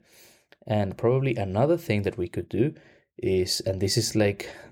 And probably another thing that we could do is and this is like